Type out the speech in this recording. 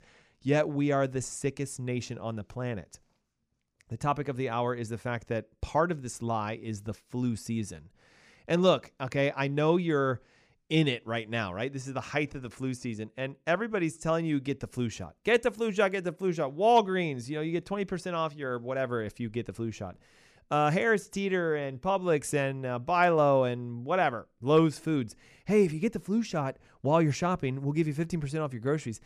Yet, we are the sickest nation on the planet. The topic of the hour is the fact that part of this lie is the flu season. And look, okay, I know you're in it right now, right? This is the height of the flu season. And everybody's telling you, get the flu shot. Get the flu shot. Get the flu shot. Walgreens, you know, you get 20% off your whatever if you get the flu shot. Uh, Harris Teeter and Publix and uh, Bilo and whatever, Lowe's Foods. Hey, if you get the flu shot while you're shopping, we'll give you 15% off your groceries.